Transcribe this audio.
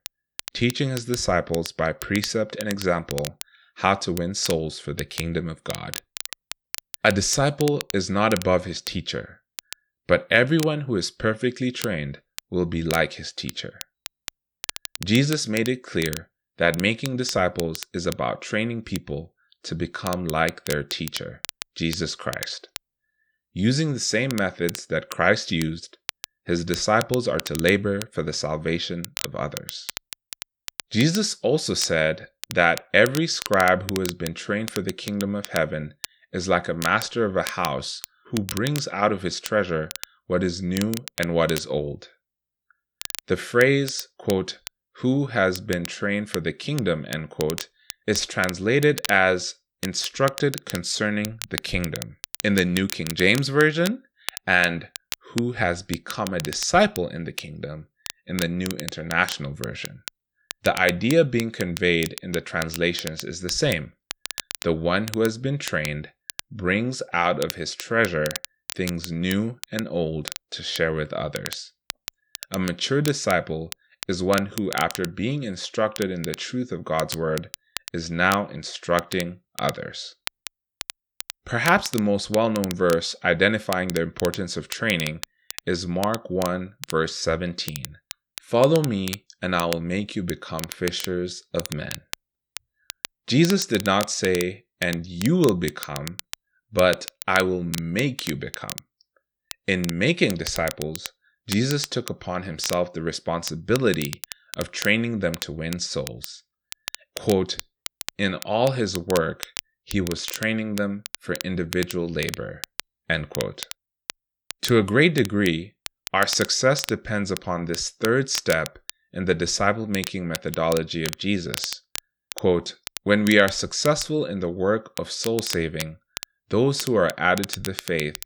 teaching his disciples by precept and example how to win souls for the kingdom of God. A disciple is not above his teacher, but everyone who is perfectly trained will be like his teacher. Jesus made it clear that making disciples is about training people to become like their teacher, Jesus Christ. Using the same methods that Christ used, his disciples are to labor for the salvation of others. Jesus also said that every scribe who has been trained for the kingdom of heaven is like a master of a house who brings out of his treasure what is new and what is old the phrase quote, "who has been trained for the kingdom" end quote, is translated as "instructed concerning the kingdom" in the new king james version and "who has become a disciple in the kingdom" in the new international version the idea being conveyed in the translations is the same the one who has been trained brings out of his treasure things new and old to share with others a mature disciple is one who after being instructed in the truth of god's word is now instructing others perhaps the most well-known verse identifying the importance of training is mark 1 verse 17 follow me and i will make you become fishers of men jesus did not say and you will become but I will make you become. In making disciples, Jesus took upon himself the responsibility of training them to win souls. Quote, in all his work, he was training them for individual labor. End quote. To a great degree, our success depends upon this third step in the disciple making methodology of Jesus. Quote, when we are successful in the work of soul saving, those who are added to the faith